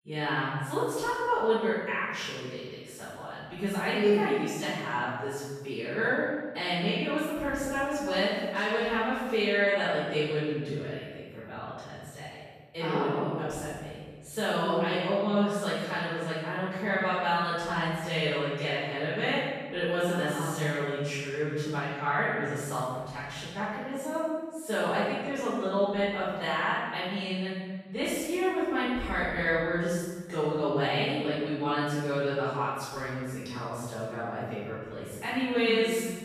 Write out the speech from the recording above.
Yeah. So let's talk about when you're actually dating someone because I think mm. I used to have this fear and maybe it was the person I was with. I would have a fear that like they wouldn't do anything for Valentine's Day. It oh. would upset me. So mm. I almost like kind of was like I don't care about Valentine's Day to like get ahead of it, but it wasn't uh-huh. necessarily true to my heart. It was a self-protection mechanism. So I think there's a little bit of that. I mean this year with my partner we're just going away like we wanted to go to the hot springs in Calistoga my favorite place anyways